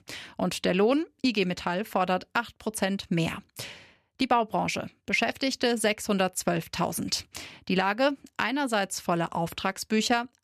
Und der Lohn IG Metall fordert acht Prozent mehr. Die Baubranche, Beschäftigte 612.000. Die Lage, einerseits volle Auftragsbücher,